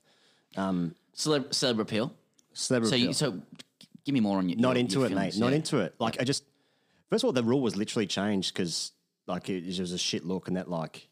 Um, Celebrate appeal. Celebrate so appeal. You, So. Give me more on your not your, into your it, feelings. mate. Not yeah. into it. Like yep. I just first of all, the rule was literally changed because like it was just a shit look, and that like